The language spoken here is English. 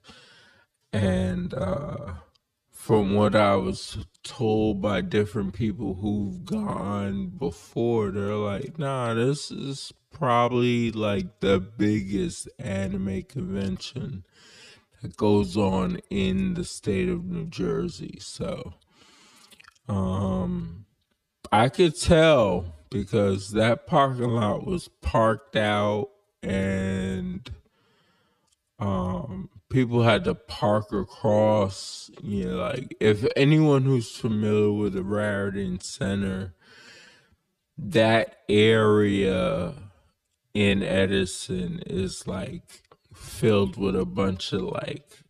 and uh from what i was told by different people who've gone before they're like nah this is probably like the biggest anime convention that goes on in the state of new jersey so um i could tell because that parking lot was parked out and um, people had to park across you know like if anyone who's familiar with the raritan center that area in edison is like filled with a bunch of like